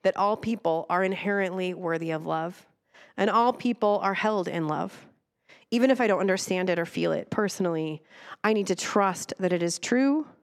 that all people are inherently worthy of love and all people are held in love. Even if I don't understand it or feel it personally, I need to trust that it is true,